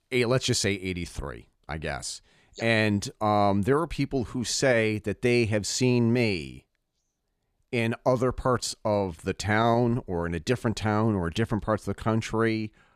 eight, let's just say, '83, I guess. Yeah. And um there are people who say that they have seen me in other parts of the town or in a different town or different parts of the country.